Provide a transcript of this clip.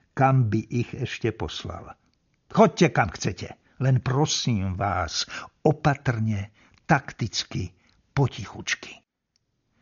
kam by ich ešte poslal. Chodte, kam chcete. Len prosím vás, opatrne, takticky, potichučky.